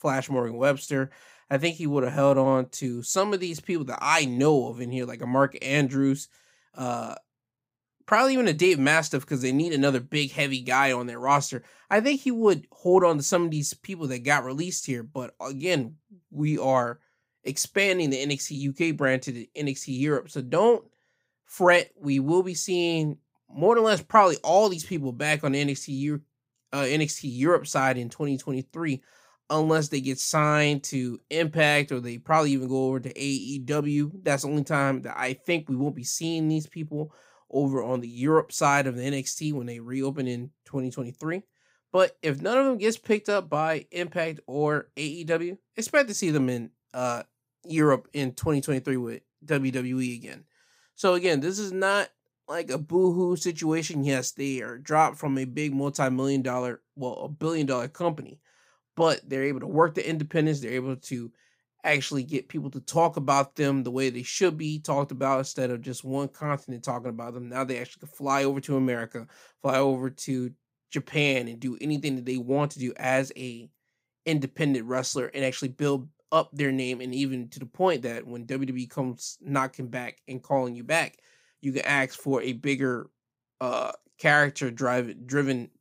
Morgan Webster. I think he would have held on to some of these people that I know of in here, like a Mark Andrews. Uh, probably even a Dave Mastiff because they need another big, heavy guy on their roster. I think he would hold on to some of these people that got released here. But, again, we are expanding the NXT UK brand to the NXT Europe. So, don't. Fret, we will be seeing more or less probably all these people back on the NXT, uh, NXT Europe side in 2023, unless they get signed to Impact or they probably even go over to AEW. That's the only time that I think we won't be seeing these people over on the Europe side of the NXT when they reopen in 2023. But if none of them gets picked up by Impact or AEW, expect to see them in uh, Europe in 2023 with WWE again. So again, this is not like a boo-hoo situation. Yes, they are dropped from a big multi-million dollar, well, a billion-dollar company, but they're able to work the independence. They're able to actually get people to talk about them the way they should be talked about instead of just one continent talking about them. Now they actually can fly over to America, fly over to Japan, and do anything that they want to do as a independent wrestler and actually build up their name and even to the point that when WWE comes knocking back and calling you back you can ask for a bigger uh character drive, driven